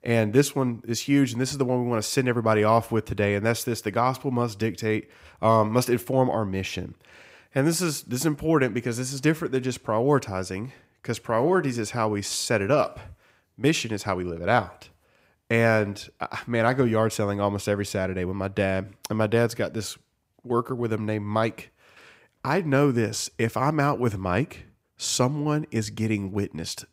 and this one is huge, and this is the one we want to send everybody off with today, and that's this: the gospel must dictate, um, must inform our mission, and this is this is important because this is different than just prioritizing, because priorities is how we set it up mission is how we live it out and uh, man i go yard selling almost every saturday with my dad and my dad's got this worker with him named mike i know this if i'm out with mike someone is getting witnessed